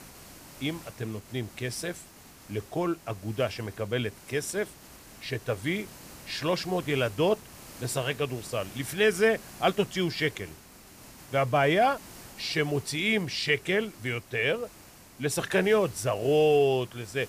אם אתם נותנים כסף, לכל אגודה שמקבלת כסף, שתביא 300 ילדות לשחק כדורסל. לפני זה, אל תוציאו שקל. והבעיה, שמוציאים שקל ויותר לשחקניות זרות, לזה.